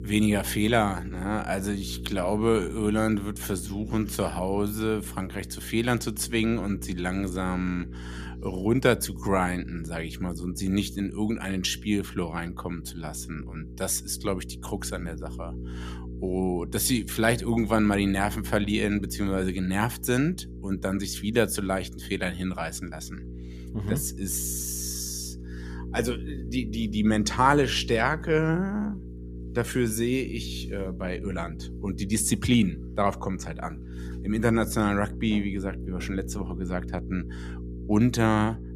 Weniger Fehler, ne? Also ich glaube, Irland wird versuchen, zu Hause Frankreich zu Fehlern zu zwingen und sie langsam runter zu grinden, sage ich mal so. Und sie nicht in irgendeinen Spielflur reinkommen zu lassen. Und das ist, glaube ich, die Krux an der Sache. Oh, dass sie vielleicht irgendwann mal die Nerven verlieren beziehungsweise genervt sind und dann sich wieder zu leichten Fehlern hinreißen lassen. Mhm. Das ist Also die, die, die mentale Stärke Dafür sehe ich äh, bei Irland und die Disziplin, darauf kommt es halt an. Im internationalen Rugby, wie gesagt, wie wir schon letzte Woche gesagt hatten, unter